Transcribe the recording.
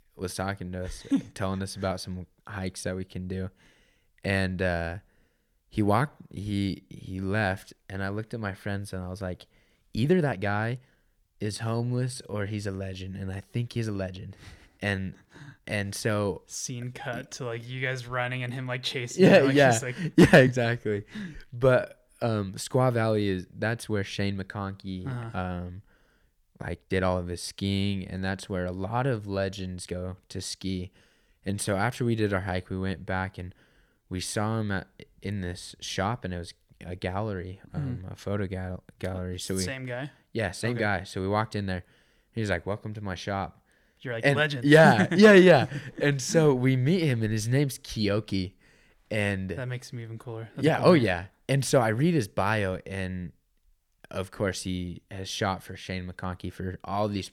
was talking to us, telling us about some hikes that we can do, and uh, he walked, he he left, and I looked at my friends and I was like. Either that guy is homeless or he's a legend, and I think he is a legend, and and so scene cut to like you guys running and him like chasing. Yeah, you know, like yeah, just like- yeah, exactly. but um, Squaw Valley is that's where Shane McConkey uh-huh. um, like did all of his skiing, and that's where a lot of legends go to ski. And so after we did our hike, we went back and we saw him at, in this shop, and it was. A gallery, um, mm. a photo gal- gallery. Oh, so we, same guy, yeah, same okay. guy. So we walked in there. He's like, "Welcome to my shop." You're like a legend. Yeah, yeah, yeah, yeah. And so we meet him, and his name's Kioki, and that makes him even cooler. That's yeah, cool oh name. yeah. And so I read his bio, and of course, he has shot for Shane McConkey for all of these